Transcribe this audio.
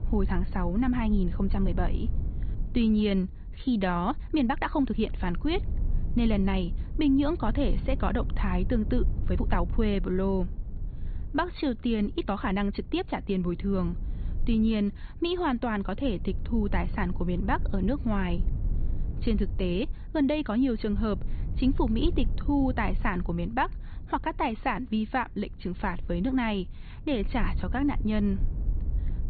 hồi tháng 6 năm 2017. Tuy nhiên, khi đó, miền Bắc đã không thực hiện phán quyết. Nên lần này, Bình Nhưỡng có thể sẽ có động thái tương tự với vụ tàu Pueblo. Bắc Triều Tiên ít có khả năng trực tiếp trả tiền bồi thường. Tuy nhiên, Mỹ hoàn toàn có thể tịch thu tài sản của miền Bắc ở nước ngoài. Trên thực tế, gần đây có nhiều trường hợp chính phủ Mỹ tịch thu tài sản của miền Bắc hoặc các tài sản vi phạm lệnh trừng phạt với nước này để trả cho các nạn nhân.